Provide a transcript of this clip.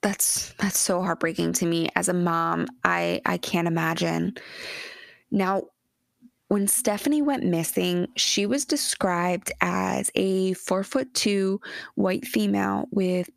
that's that's so heartbreaking to me. As a mom, I, I can't imagine. Now when Stephanie went missing, she was described as a four foot two white female with